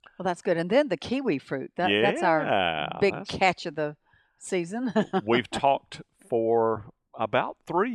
well that's good and then the kiwi fruit that, yeah, that's our big that's... catch of the season we've talked for about three